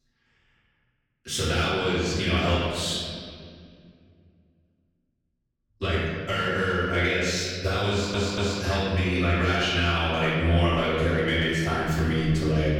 So, that was, you know, helped, like, or er, er, I guess that was helped me, like, rationale, like, more of like, okay, like, maybe it's time for me to,